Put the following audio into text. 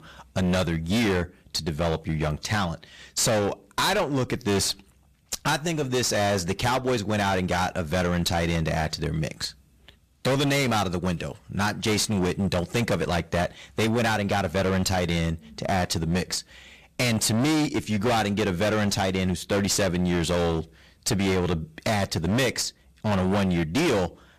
another year to develop your young talent. So I don't look at this, I think of this as the Cowboys went out and got a veteran tight end to add to their mix. Throw the name out of the window, not Jason Witten. Don't think of it like that. They went out and got a veteran tight end to add to the mix. And to me, if you go out and get a veteran tight end who's 37 years old, to be able to add to the mix on a one year deal,